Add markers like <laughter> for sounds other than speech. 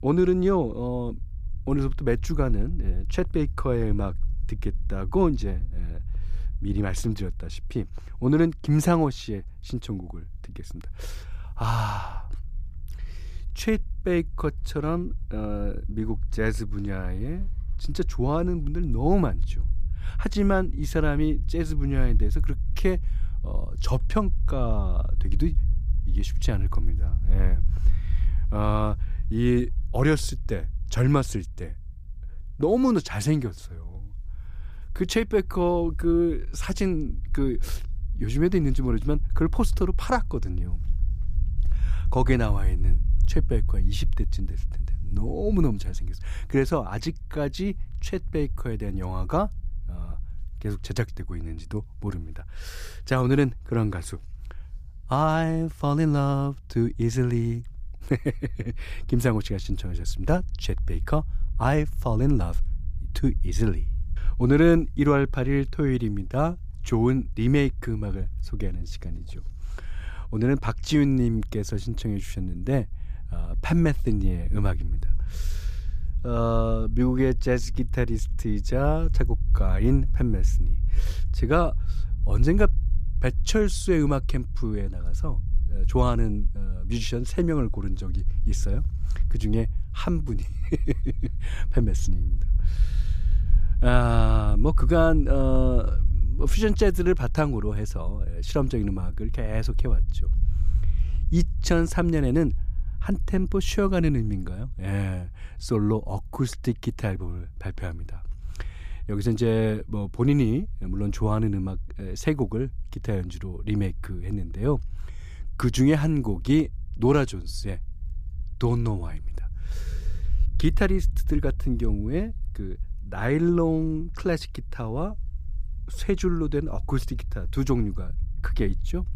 오늘은요. 어 오늘부터 몇 주간은 예, 챗 베이커의 음악 듣겠다고 이제 예, 미리 말씀드렸다시피 오늘은 김상호 씨의 신청곡을 듣겠습니다. 아, 최이 베이커처럼 어, 미국 재즈 분야에 진짜 좋아하는 분들 너무 많죠. 하지만 이 사람이 재즈 분야에 대해서 그렇게 어, 저평가 되기도 이게 쉽지 않을 겁니다. 예. 어이 어렸을 때 젊었을 때 너무나 잘 생겼어요. 그최이 베이커 그 사진 그 요즘에도 있는지 모르지만 그걸 포스터로 팔았거든요. 거기에 나와 있는 챗 베이커가 20대쯤 됐을 텐데 너무너무 잘생겼어요. 그래서 아직까지 챗 베이커에 대한 영화가 어, 계속 제작되고 있는지도 모릅니다. 자 오늘은 그런 가수 I fall in love too easily <laughs> 김상호 씨가 신청하셨습니다. 챗 베이커 I fall in love too easily 오늘은 1월 8일 토요일입니다. 좋은 리메이크 음악을 소개하는 시간이죠. 오늘은 박지윤님께서 신청해주셨는데 어, 팬메스니의 음악입니다. 어, 미국의 재즈 기타리스트이자 작곡가인 팬메스니. 제가 언젠가 배철수의 음악 캠프에 나가서 좋아하는 어, 뮤지션 세 명을 고른 적이 있어요. 그 중에 한 분이 <laughs> 팬메스니입니다. 아, 뭐 그간 어. 퓨전 뭐, 체즈를 바탕으로 해서 예, 실험적인 음악을 계속 해왔죠 (2003년에는) 한 템포 쉬어가는 의미인가요 예, 솔로 어쿠스틱 기타 앨범을 발표합니다 여기서 이제 뭐 본인이 물론 좋아하는 음악 예, 세곡을 기타 연주로 리메이크 했는데요 그중에 한곡이 노라존스의 (don't know why입니다) 기타리스트들 같은 경우에 그~ 나일론 클래식 기타와 세 줄로 된 어쿠스틱 기타 두 종류가 크게 있죠.